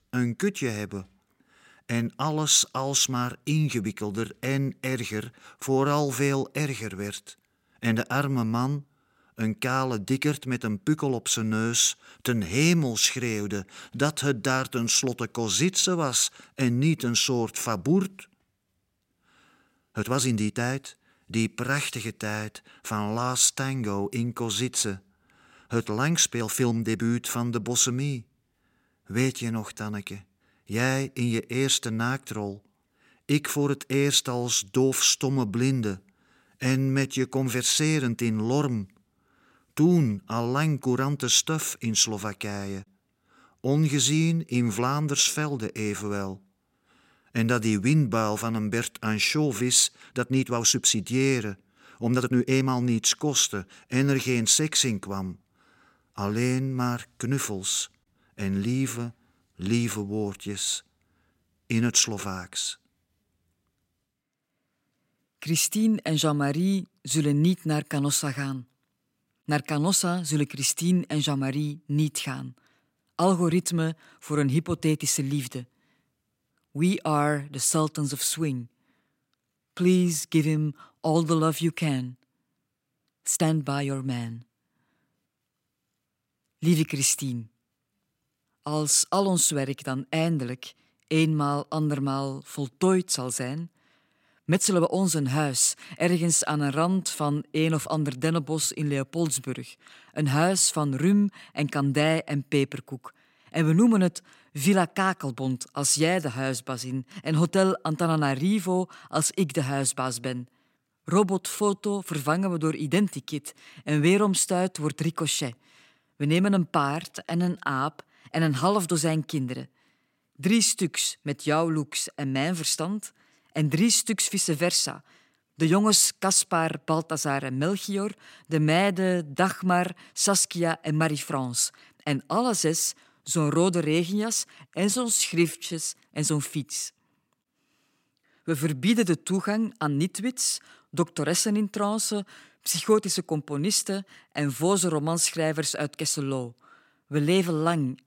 een kutje hebben. En alles alsmaar ingewikkelder en erger, vooral veel erger werd. En de arme man, een kale dikkert met een pukkel op zijn neus, ten hemel schreeuwde dat het daar tenslotte Kozitse was en niet een soort faboert. Het was in die tijd, die prachtige tijd van La Stango in Kozitse, het langspeelfilmdebuut van De Bossemie. Weet je nog Tanneke? Jij in je eerste naaktrol. Ik voor het eerst als doof, stomme blinde en met je converserend in Lorm. Toen al lang stuf stof in Slowakije. Ongezien in Vlaanders velden evenwel. En dat die windbuil van een Bert Anchovis dat niet wou subsidiëren omdat het nu eenmaal niets kostte en er geen seks in kwam, alleen maar knuffels en lieve, lieve woordjes in het Slovaaks. Christine en Jean-Marie zullen niet naar Canossa gaan. Naar Canossa zullen Christine en Jean-Marie niet gaan. Algoritme voor een hypothetische liefde. We are the sultans of swing. Please give him. All the love you can stand by your man. Lieve Christine, als al ons werk dan eindelijk eenmaal andermaal voltooid zal zijn, metselen we ons een huis ergens aan een rand van een of ander dennenbos in Leopoldsburg, een huis van rum en kandij en peperkoek. En we noemen het Villa Kakelbond als jij de huisbaas in en Hotel Antananarivo als ik de huisbaas ben. Robotfoto vervangen we door Identikit en weeromstuit wordt ricochet. We nemen een paard en een aap en een half dozijn kinderen. Drie stuks met jouw looks en mijn verstand, en drie stuks vice versa. De jongens Kaspar, Balthazar en Melchior, de meiden Dagmar, Saskia en Marie-France. En alle zes zo'n rode regenjas en zo'n schriftjes en zo'n fiets. We verbieden de toegang aan nietwits. Doctoressen in trance, psychotische componisten en voze romanschrijvers uit Kesselow. We leven lang